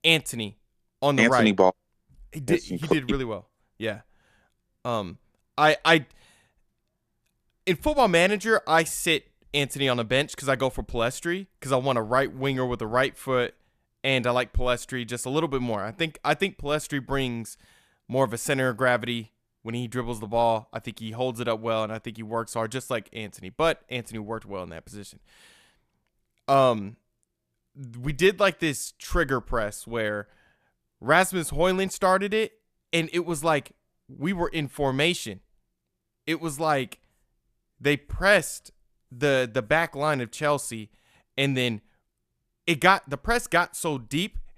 Anthony on the Anthony right. Ball. He did. Yes, he he did really well. Yeah. Um. I. I. In football manager, I sit Anthony on a bench because I go for Pelestri because I want a right winger with a right foot, and I like Pelestri just a little bit more. I think I think brings more of a center of gravity when he dribbles the ball. I think he holds it up well, and I think he works hard just like Anthony. But Anthony worked well in that position. Um we did like this trigger press where Rasmus Hoyland started it, and it was like we were in formation. It was like they pressed the the back line of Chelsea and then it got the press got so deep